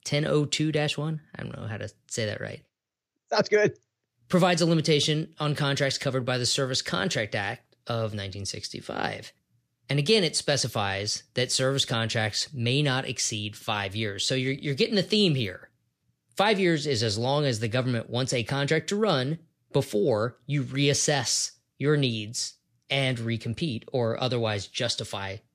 know how to say that right. That's good. Provides a limitation on contracts covered by the Service Contract Act, of 1965, and again, it specifies that service contracts may not exceed five years. So you're you're getting the theme here. Five years is as long as the government wants a contract to run before you reassess your needs and recompete or otherwise justify